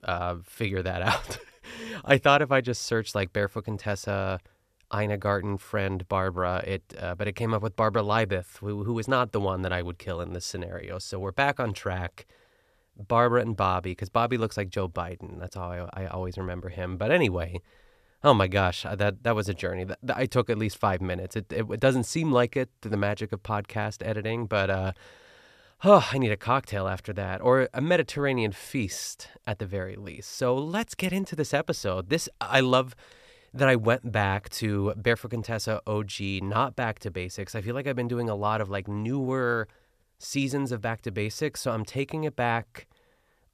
figure that out. I thought if I just searched like Barefoot Contessa, Ina Garten, friend Barbara, it uh, but it came up with Barbara Libeth, who was who not the one that I would kill in this scenario. So we're back on track, Barbara and Bobby, because Bobby looks like Joe Biden. That's how I, I always remember him. But anyway, oh my gosh, that that was a journey. That, that I took at least five minutes. It, it it doesn't seem like it through the magic of podcast editing, but uh, oh, I need a cocktail after that or a Mediterranean feast at the very least. So let's get into this episode. This I love. That I went back to Barefoot Contessa OG, not Back to Basics. I feel like I've been doing a lot of like newer seasons of Back to Basics. So I'm taking it back